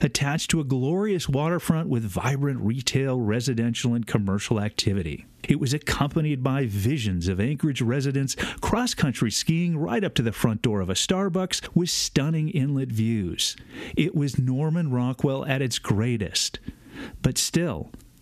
attached to a glorious waterfront with vibrant retail, residential, and commercial activity. It was accompanied by visions of Anchorage residents cross country skiing right up to the front door of a Starbucks with stunning inlet views. It was Norman Rockwell at its greatest. But still,